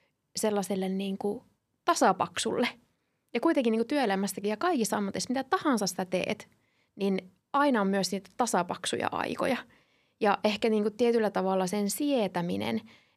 sellaiselle niin kuin tasapaksulle, ja kuitenkin niin työelämästäkin ja kaikissa ammatissa, mitä tahansa sä teet, niin aina on myös niitä tasapaksuja aikoja. Ja ehkä niin kuin tietyllä tavalla sen sietäminen,